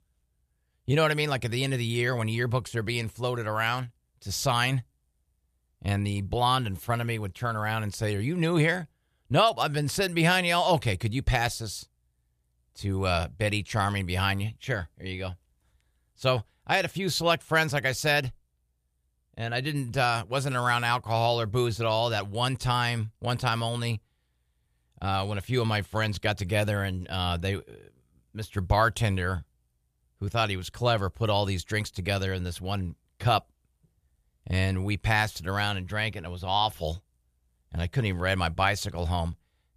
You know what I mean? Like at the end of the year, when yearbooks are being floated around to sign, and the blonde in front of me would turn around and say, "Are you new here?" Nope, I've been sitting behind you all. Okay, could you pass this to uh, Betty Charming behind you? Sure. here you go. So I had a few select friends, like I said, and I didn't uh, wasn't around alcohol or booze at all. That one time, one time only, uh, when a few of my friends got together and uh, they, Mister Bartender. Who thought he was clever put all these drinks together in this one cup and we passed it around and drank it, and it was awful. And I couldn't even ride my bicycle home.